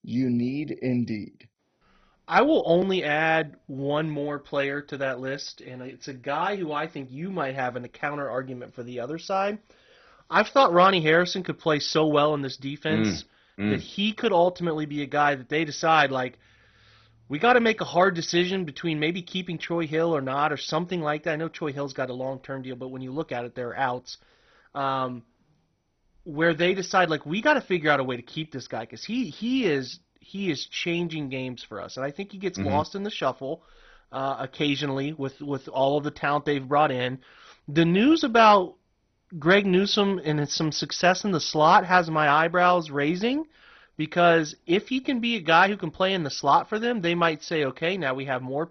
You need Indeed i will only add one more player to that list and it's a guy who i think you might have in a counter argument for the other side i've thought ronnie harrison could play so well in this defense mm. Mm. that he could ultimately be a guy that they decide like we gotta make a hard decision between maybe keeping troy hill or not or something like that i know troy hill's got a long term deal but when you look at it they're outs um where they decide like we gotta figure out a way to keep this guy because he he is he is changing games for us and I think he gets mm-hmm. lost in the shuffle uh, occasionally with, with all of the talent they've brought in. the news about Greg Newsom and some success in the slot has my eyebrows raising because if he can be a guy who can play in the slot for them they might say okay now we have more